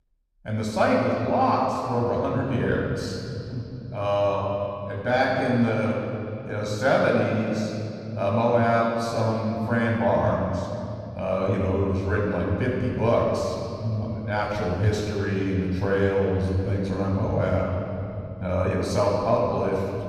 And the site was lost for over hundred years. Mm-hmm. Uh, and back in the you know 70s, uh, Moab's own Fran Barnes. Uh, you know, it was written like 50 books mm. on the actual history and the trails and things around Moab, uh, you know, self published.